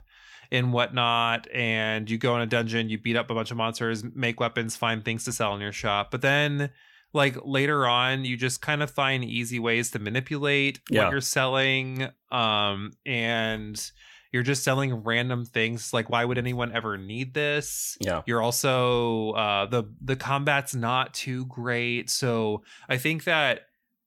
and whatnot and you go in a dungeon you beat up a bunch of monsters make weapons find things to sell in your shop but then like later on you just kind of find easy ways to manipulate yeah. what you're selling um and you're just selling random things like why would anyone ever need this yeah you're also uh, the the combat's not too great so i think that